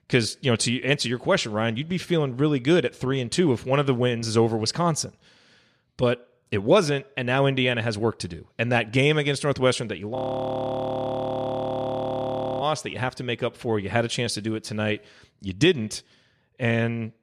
you know, to answer your question, Ryan, you'd be feeling really good at three and two if one of the wins is over Wisconsin. But it wasn't. And now Indiana has work to do. And that game against Northwestern that you lost, that you have to make up for, you had a chance to do it tonight. You didn't. And,